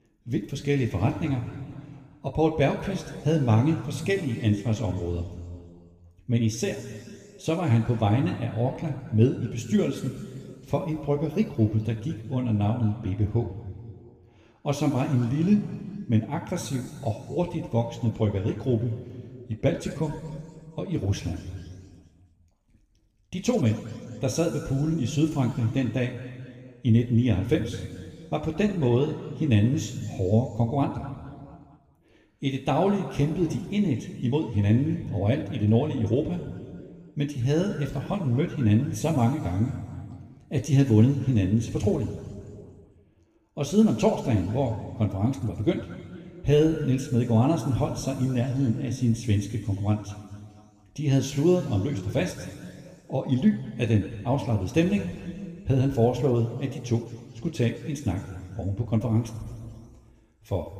vidt forskellige forretninger, og Paul Bergqvist havde mange forskellige ansvarsområder. Men især så var han på vegne af Orkla med i bestyrelsen for en bryggerigruppe, der gik under navnet BBH, og som var en lille, men aggressiv og hurtigt voksende bryggerigruppe i Baltikum og i Rusland. De to mænd, der sad ved poolen i Sydfrankrig den dag i 1999, var på den måde hinandens hårde konkurrenter. I det daglige kæmpede de indet imod hinanden overalt i det nordlige Europa, men de havde efterhånden mødt hinanden så mange gange, at de havde vundet hinandens fortrolighed. Og siden om torsdagen, hvor konferencen var begyndt, havde Niels Medgo Andersen holdt sig i nærheden af sin svenske konkurrent. De havde sludret om løst og fast, og i ly af den afslappede stemning havde han foreslået, at de to skulle tage en snak oven på konferencen. For